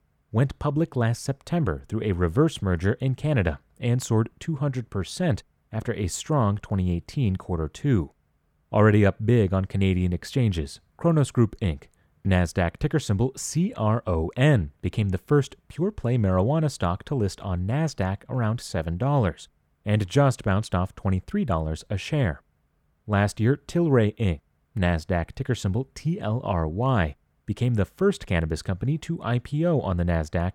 went public last September through a reverse merger in Canada and soared 200% after a strong 2018 quarter two. Already up big on Canadian exchanges, Kronos Group Inc. NASDAQ ticker symbol CRON became the first pure play marijuana stock to list on NASDAQ around $7. And just bounced off $23 a share. Last year, Tilray Inc., NASDAQ ticker symbol TLRY, became the first cannabis company to IPO on the NASDAQ